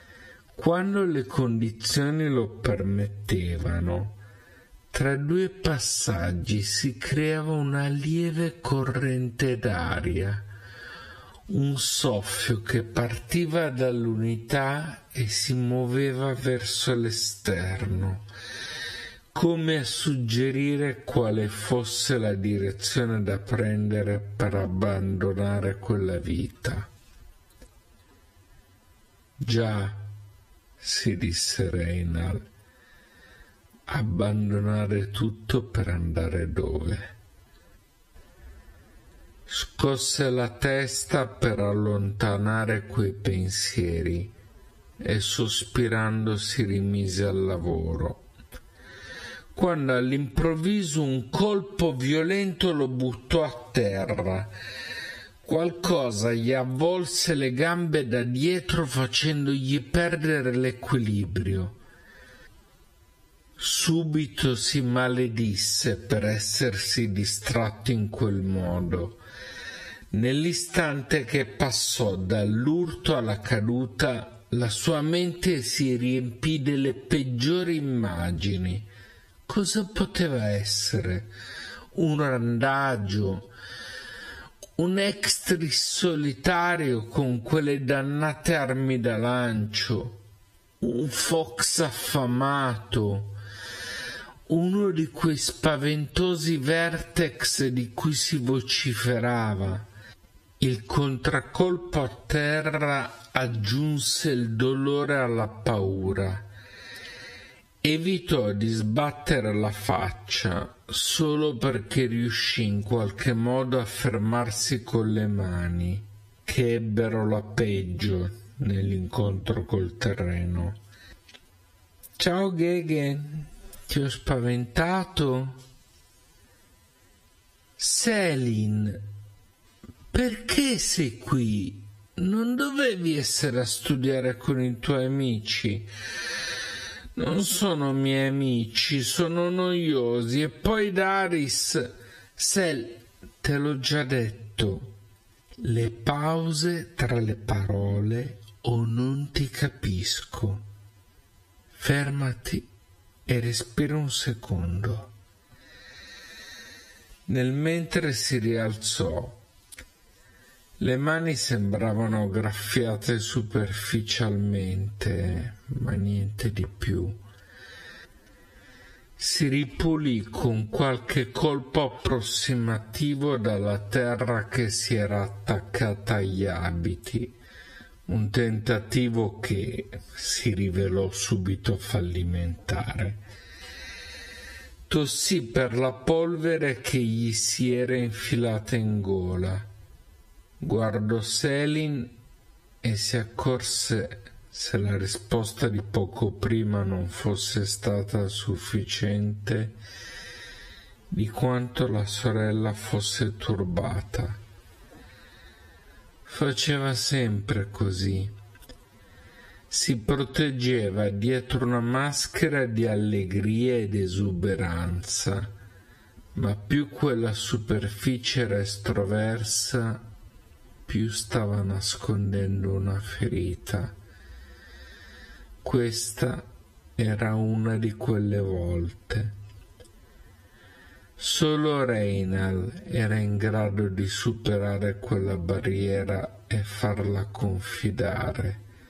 Quando le condizioni lo permettevano, tra due passaggi si creava una lieve corrente d'aria, un soffio che partiva dall'unità e si muoveva verso l'esterno come a suggerire quale fosse la direzione da prendere per abbandonare quella vita. Già, si disse Reinald. Abbandonare tutto per andare dove? Scosse la testa per allontanare quei pensieri e sospirando si rimise al lavoro. Quando all'improvviso un colpo violento lo buttò a terra, qualcosa gli avvolse le gambe da dietro, facendogli perdere l'equilibrio. Subito si maledisse per essersi distratto in quel modo. Nell'istante che passò dall'urto alla caduta, la sua mente si riempì delle peggiori immagini. Cosa poteva essere? Un randagio? Un extris solitario con quelle dannate armi da lancio? Un fox affamato, uno di quei spaventosi vertex di cui si vociferava. Il contraccolpo a terra aggiunse il dolore alla paura. Evitò di sbattere la faccia, solo perché riuscì in qualche modo a fermarsi con le mani, che ebbero la peggio nell'incontro col terreno. «Ciao, Gege, ti ho spaventato?» «Selin, perché sei qui? Non dovevi essere a studiare con i tuoi amici? Non sono miei amici, sono noiosi, e poi Daris...» «Sel, te l'ho già detto.» Le pause tra le parole o oh non ti capisco. Fermati e respira un secondo. Nel mentre si rialzò. Le mani sembravano graffiate superficialmente, ma niente di più. Si ripulì con qualche colpo approssimativo dalla terra che si era attaccata agli abiti, un tentativo che si rivelò subito fallimentare. Tossì per la polvere che gli si era infilata in gola. Guardò Selin e si accorse, se la risposta di poco prima non fosse stata sufficiente, di quanto la sorella fosse turbata. Faceva sempre così. Si proteggeva dietro una maschera di allegria ed esuberanza, ma più quella superficie era estroversa, più stava nascondendo una ferita. Questa era una di quelle volte. Solo Reinald era in grado di superare quella barriera e farla confidare.